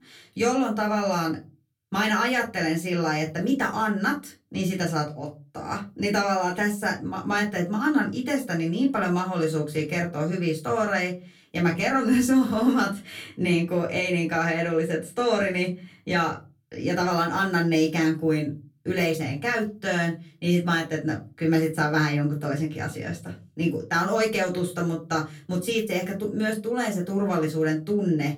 jolloin tavallaan mä aina ajattelen sillä lailla, että mitä annat, niin sitä saat ottaa. Niin tavallaan tässä mä, mä ajattelin, että mä annan itsestäni niin paljon mahdollisuuksia kertoa hyviä storeja ja mä kerron myös omat niin kuin, ei niin kauhean edulliset storini ja, ja tavallaan annan ne ikään kuin yleiseen käyttöön. Niin sitten mä ajattelin, että no, kyllä mä sitten saan vähän jonkun toisenkin asioista. Niin Tämä on oikeutusta, mutta, mutta siitä se ehkä tu, myös tulee se turvallisuuden tunne,